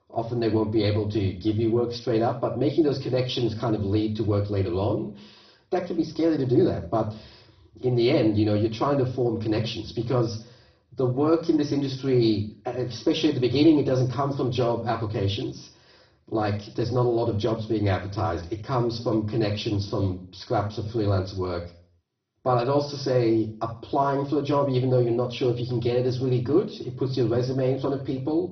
Often they won't be able to give you work straight up, but making those connections kind of lead to work later on. That can be scary to do that. But in the end, you know, you're trying to form connections because. The work in this industry, especially at the beginning, it doesn't come from job applications. Like, there's not a lot of jobs being advertised. It comes from connections, from scraps of freelance work. But I'd also say applying for a job, even though you're not sure if you can get it, is really good. It puts your resume in front of people.